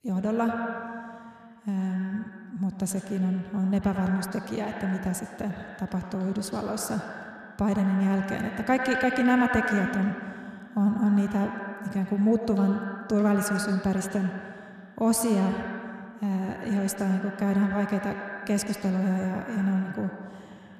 johdolla mutta sekin on, on epävarmuustekijä, että mitä sitten tapahtuu Yhdysvalloissa Bidenin jälkeen. Että kaikki, kaikki nämä tekijät on, on, on niitä ikään kuin muuttuvan turvallisuusympäristön osia, joista on, niin kuin käydään vaikeita keskusteluja ja, ja ne on niin kuin